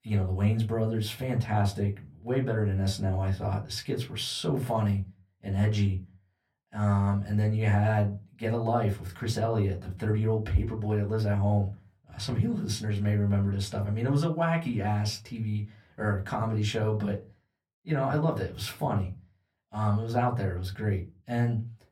you know, the Waynes Brothers, fantastic, way better than SNL, I thought. The skits were so funny and edgy. Um, and then you had Get a Life with Chris Elliott, the 30 year old paper boy that lives at home. Uh, some of you listeners may remember this stuff. I mean, it was a wacky ass TV or comedy show, but, you know, I loved it. It was funny. Um, it was out there. It was great. And